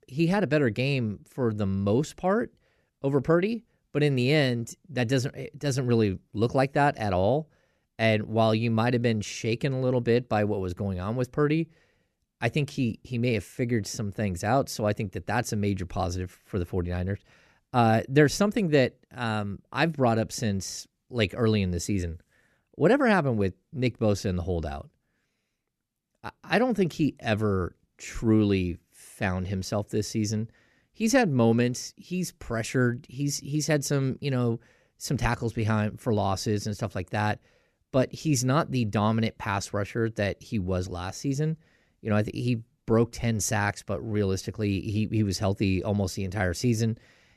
he had a better game for the most part over purdy but in the end that doesn't it doesn't really look like that at all and while you might have been shaken a little bit by what was going on with purdy I think he he may have figured some things out, so I think that that's a major positive for the 49ers. Uh, there's something that um, I've brought up since like early in the season. Whatever happened with Nick Bosa and the holdout? I, I don't think he ever truly found himself this season. He's had moments. he's pressured,' he's, he's had some you know, some tackles behind for losses and stuff like that, but he's not the dominant pass rusher that he was last season. You know, he broke 10 sacks, but realistically, he he was healthy almost the entire season.